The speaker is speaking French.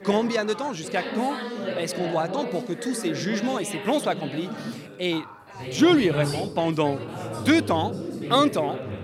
combien de temps, jusqu'à quand est-ce qu'on doit attendre pour que tous ces jugements et ces plans soient accomplis Et Dieu lui répond pendant deux temps, un temps